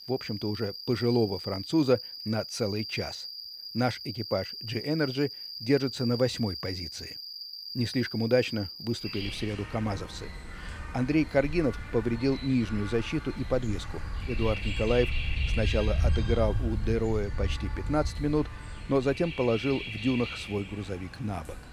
в общем-то, уже пожилого француза на целый час. Наш экипаж G-Energy держится на восьмой позиции не слишком удачно выступили в среду «Камазовцы». Андрей Каргинов повредил нижнюю защиту и подвеску. Эдуард Николаев сначала отыграл у Дероя почти 15 минут, но затем положил в дюнах свой грузовик на бок.